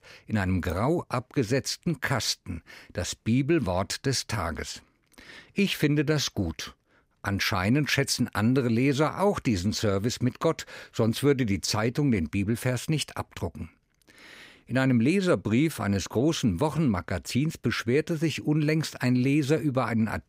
in einem grau abgesetzten Kasten, das Bibelwort des Tages. Ich finde das gut. Anscheinend schätzen andere Leser auch diesen Service mit Gott, sonst würde die Zeitung den Bibelfers nicht abdrucken. In einem Leserbrief eines großen Wochenmagazins beschwerte sich unlängst ein Leser über einen